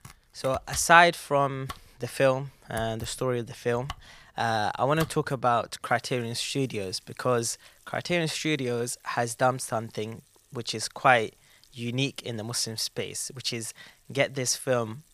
so aside from the film and the story of the film uh, I want to talk about Criterion Studios because Criterion Studios has done something which is quite unique in the Muslim space, which is get this film